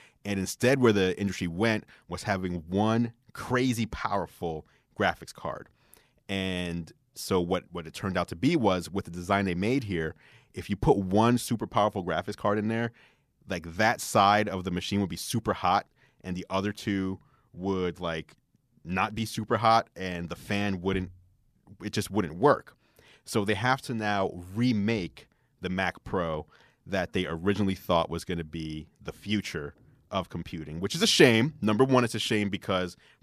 and instead where the industry went was having one crazy powerful graphics card and so what, what it turned out to be was with the design they made here if you put one super powerful graphics card in there like that side of the machine would be super hot and the other two would like not be super hot and the fan wouldn't it just wouldn't work so they have to now remake the Mac Pro that they originally thought was going to be the future of computing, which is a shame. Number one, it's a shame because